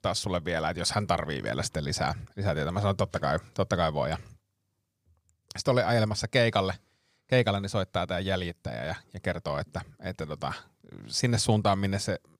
sulle vielä, että jos hän tarvii vielä sitten lisää, lisää tietoa. Mä sanoin, että totta kai, totta kai voi. Ja. Sitten oli ajelemassa keikalle. Keikalla niin soittaa tämä jäljittäjä ja, ja kertoo, että, että, että tota, sinne suuntaan, minne se,